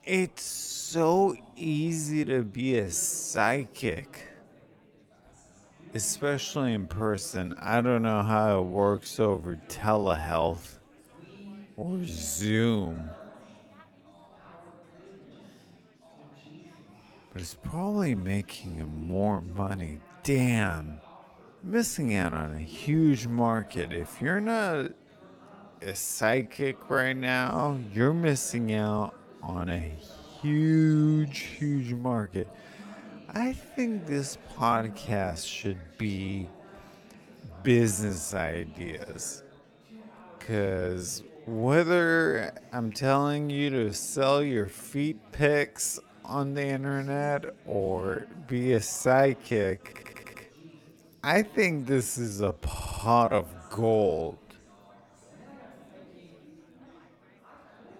It's so easy to be a psychic, especially in person. I don't know how it works over telehealth or Zoom. But it's probably making him more money. Damn. Missing out on a huge market. If you're not a psychic right now, you're missing out on a huge, huge market. I think this podcast should be business ideas because whether I'm telling you to sell your feet pics on the internet or be a psychic, I think this is a pot of gold.